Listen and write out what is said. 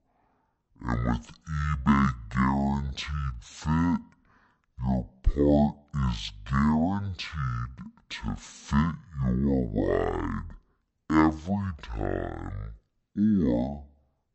And with eBay Guaranteed Fit, your part is guaranteed to fit your ride every time or